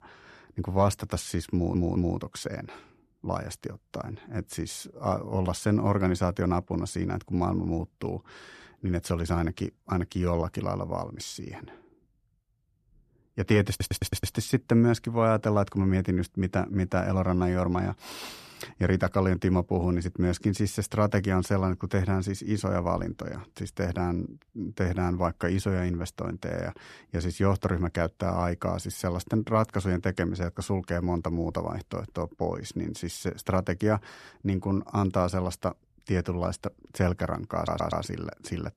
niin kuin vastata siis muutokseen laajasti ottaen. Et siis, a- olla sen organisaation apuna siinä, että kun maailma muuttuu, niin että se olisi ainakin, ainakin jollakin lailla valmis siihen. Ja tietysti sitten myöskin voi ajatella, että kun mä mietin just mitä, mitä Eloranna Jorma ja ja Rita on Timo puhuu, niin sitten myöskin siis se strategia on sellainen, että kun tehdään siis isoja valintoja, siis tehdään, tehdään vaikka isoja investointeja ja, ja siis johtoryhmä käyttää aikaa siis sellaisten ratkaisujen tekemiseen, jotka sulkee monta muuta vaihtoehtoa pois, niin siis se strategia niin kun antaa sellaista tietynlaista selkärankaa sille, sille